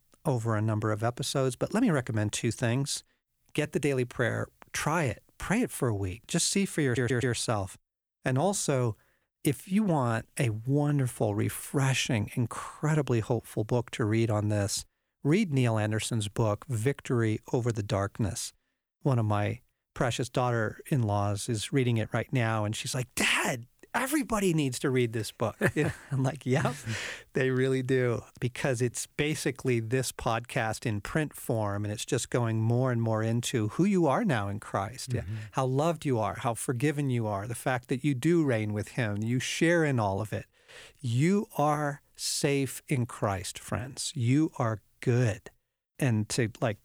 over a number of episodes, but let me recommend two things get the daily prayer, try it, pray it for a week, just see for yourself. And also, if you want a wonderful, refreshing, incredibly hopeful book to read on this, Read Neil Anderson's book, Victory Over the Darkness. One of my precious daughter in laws is reading it right now, and she's like, Dad, everybody needs to read this book. You know? I'm like, Yep, they really do, because it's basically this podcast in print form, and it's just going more and more into who you are now in Christ, mm-hmm. yeah? how loved you are, how forgiven you are, the fact that you do reign with Him, you share in all of it. You are safe in Christ, friends. You are good and to like